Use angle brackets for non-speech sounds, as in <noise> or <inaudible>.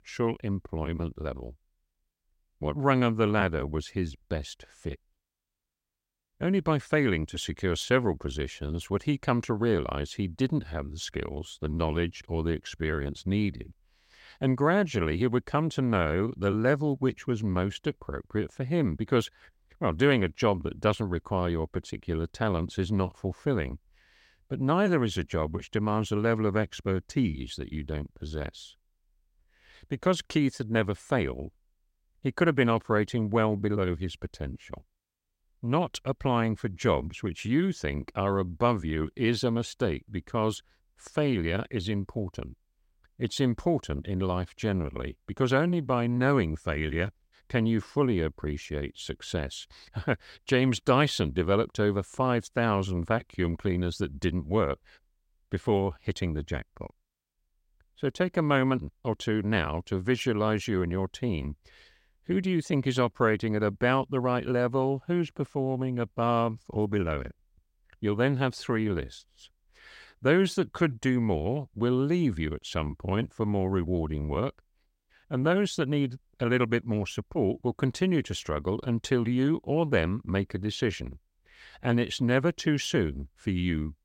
employment level. What rung of the ladder was his best fit? Only by failing to secure several positions would he come to realize he didn't have the skills, the knowledge, or the experience needed. And gradually he would come to know the level which was most appropriate for him, because, well, doing a job that doesn't require your particular talents is not fulfilling, but neither is a job which demands a level of expertise that you don't possess. Because Keith had never failed, he could have been operating well below his potential. Not applying for jobs which you think are above you is a mistake because failure is important. It's important in life generally because only by knowing failure can you fully appreciate success. <laughs> James Dyson developed over 5,000 vacuum cleaners that didn't work before hitting the jackpot. So take a moment or two now to visualize you and your team. Who do you think is operating at about the right level? Who's performing above or below it? You'll then have three lists. Those that could do more will leave you at some point for more rewarding work. And those that need a little bit more support will continue to struggle until you or them make a decision. And it's never too soon for you